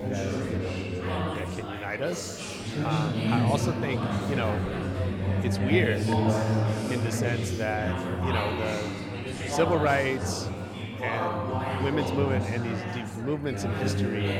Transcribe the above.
that you know that can unite us um i also think you know it's weird in the sense that you know the civil rights and the women's movement and these these movements in history